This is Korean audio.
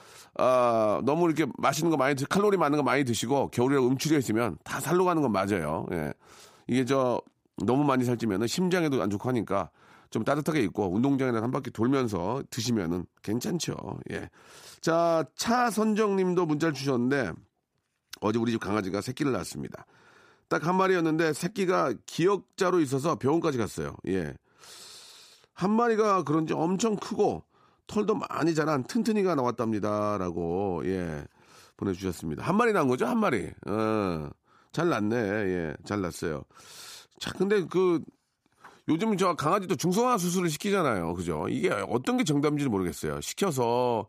어, 너무 이렇게 맛있는 거 많이 드, 칼로리 많은 거 많이 드시고 겨울이라도 움츠려 있으면 다 살로 가는 건 맞아요 예 이게 저 너무 많이 살찌면 은 심장에도 안 좋고 하니까 좀 따뜻하게 입고 운동장에나한 바퀴 돌면서 드시면은 괜찮죠 예자차 선정님도 문자를 주셨는데 어제 우리 집 강아지가 새끼를 낳았습니다 딱한 마리였는데 새끼가 기역자로 있어서 병원까지 갔어요 예한 마리가 그런지 엄청 크고 털도 많이 자란 튼튼이가 나왔답니다라고 예, 보내주셨습니다. 한 마리 난 거죠, 한 마리. 어, 잘났네잘났어요 예, 자, 근데 그 요즘 저 강아지도 중성화 수술을 시키잖아요, 그죠? 이게 어떤 게 정답인지 모르겠어요. 시켜서